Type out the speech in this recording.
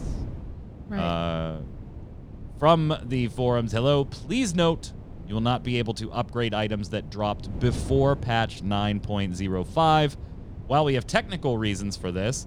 right? Uh, from the forums, hello, please note. You will not be able to upgrade items that dropped before patch 9.05. While we have technical reasons for this,